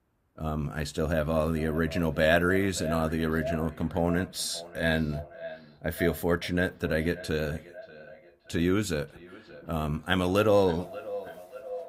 um, i still have all the original batteries and all the original components and i feel fortunate that i get to, to use it um, i'm a little